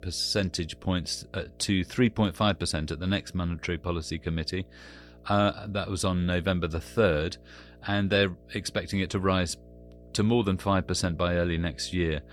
percentage points uh, to three point five percent at the next monetary policy committee. Uh, that was on November the third, and they're expecting it to rise. To more than five percent by early next year,